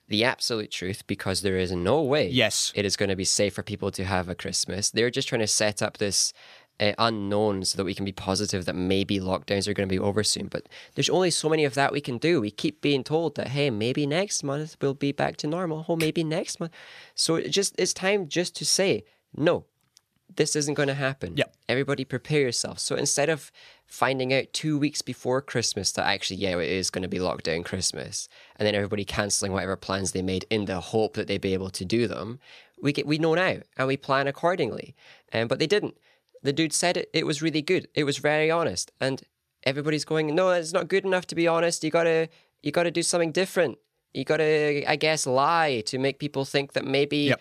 the absolute truth, because there is no way, yes, it is going to be safe for people to have a Christmas. They're just trying to set up this. Uh, unknown, so that we can be positive that maybe lockdowns are going to be over soon. But there's only so many of that we can do. We keep being told that hey, maybe next month we'll be back to normal, or oh, maybe next month. So it just it's time just to say no, this isn't going to happen. Yeah. Everybody, prepare yourself. So instead of finding out two weeks before Christmas that actually yeah it is going to be lockdown Christmas, and then everybody cancelling whatever plans they made in the hope that they'd be able to do them, we get, we know now and we plan accordingly. And um, but they didn't. The dude said it, it was really good. It was very honest, and everybody's going, "No, it's not good enough to be honest. You gotta, you gotta do something different. You gotta, I guess, lie to make people think that maybe yep.